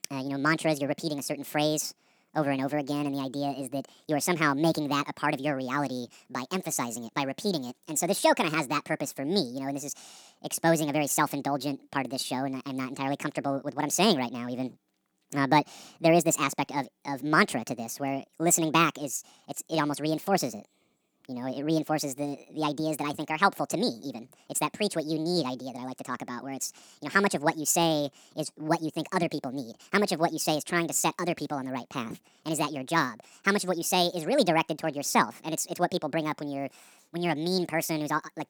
Uh, you know, mantras, you're repeating a certain phrase over and over again. And the idea is that you are somehow making that a part of your reality by emphasizing it, by repeating it. And so this show kind of has that purpose for me, you know, and this is exposing a very self indulgent part of this show. And I'm not entirely comfortable with what I'm saying right now, even. Uh, but there is this aspect of, of mantra to this where listening back is, it's, it almost reinforces it. You know, it reinforces the, the ideas that I think are helpful to me, even. It's that preach what you need idea that I like to talk about, where it's, you know, how much of what you say is what you think other people need, how much of what you say is trying to set other people on the right path and is that your job how much of what you say is really directed toward yourself and it's it's what people bring up when you're when you're a mean person who's all, like